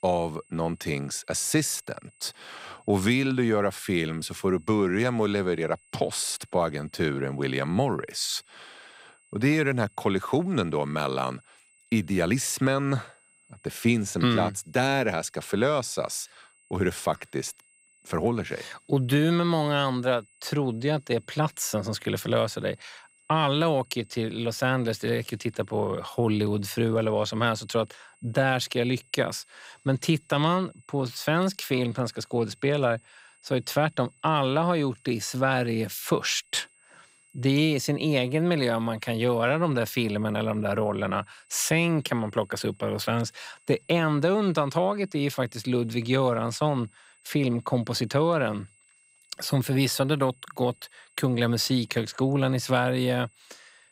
of någonting's Assistant. Och vill du göra film så får du börja med att leverera post på agenturen William Morris. Och det är den här kollisionen då mellan idealismen, att det finns en mm. plats där det här ska förlösas, och hur det faktiskt Förhåller sig. Och du med många andra trodde att det är platsen som skulle förlösa dig. Alla åker till Los Angeles, det räcker att titta på Hollywoodfru eller vad som helst så tror jag att där ska jag lyckas. Men tittar man på svensk film, svenska skådespelare, så är det tvärtom. Alla har gjort det i Sverige först. Det är i sin egen miljö man kan göra de där filmerna eller de där rollerna. Sen kan man plockas upp av nån Det enda undantaget är ju faktiskt Ludvig Göransson, filmkompositören, som förvisso hade gått Kungliga Musikhögskolan i Sverige,